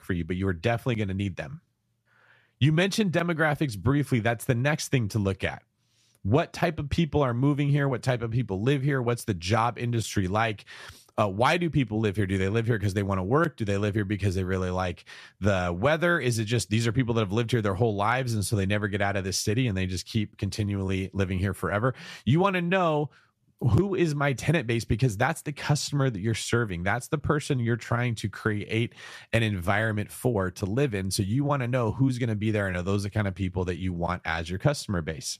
for you but you're definitely going to need them you mentioned demographics briefly. That's the next thing to look at. What type of people are moving here? What type of people live here? What's the job industry like? Uh, why do people live here? Do they live here because they want to work? Do they live here because they really like the weather? Is it just these are people that have lived here their whole lives and so they never get out of this city and they just keep continually living here forever? You want to know. Who is my tenant base? Because that's the customer that you're serving. That's the person you're trying to create an environment for to live in. So you want to know who's going to be there and are those the kind of people that you want as your customer base?